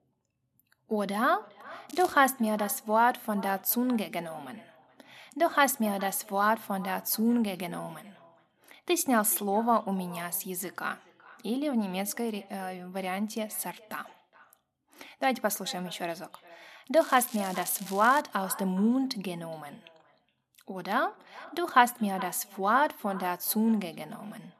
Oder Du hast mir das Wort von der Zunge genommen. Du hast mir das Wort von der Zunge genommen. Ты снял слово у меня с языка. Или в немецкой варианте Давайте послушаем разок. Du hast mir das Wort aus dem Mund genommen. Oder Du hast mir das Wort von der Zunge genommen.